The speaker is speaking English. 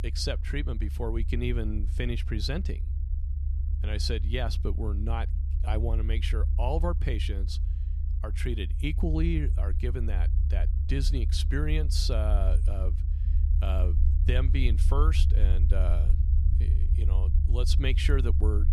accept treatment before we can even finish presenting. And I said, "Yes, but we're not." I want to make sure all of our patients are treated equally. Are given that that Disney experience uh, of of uh, them being first and. uh you know, let's make sure that we're